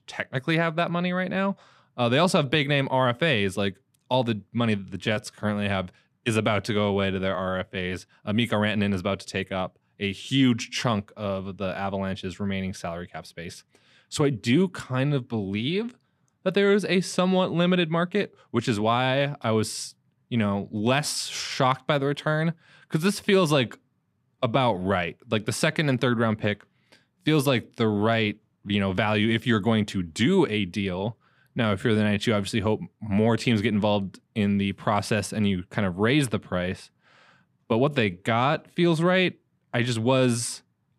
technically have that money right now. Uh, they also have big name RFAs, like all the money that the Jets currently have is about to go away to their RFAs. Um, Mika Rantanen is about to take up a huge chunk of the Avalanche's remaining salary cap space. So I do kind of believe that there is a somewhat limited market, which is why I was. You know, less shocked by the return because this feels like about right. Like the second and third round pick feels like the right, you know, value if you're going to do a deal. Now, if you're the night you obviously hope more teams get involved in the process and you kind of raise the price. But what they got feels right. I just was